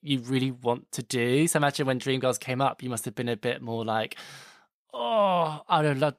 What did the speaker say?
you really want to do so imagine when Dream Dreamgirls came up you must have been a bit more like oh I not